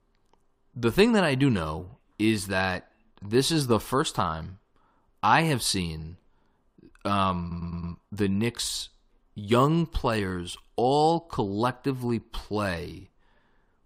the thing that i do know is that this is the first time I have seen um, the Knicks' young players all collectively play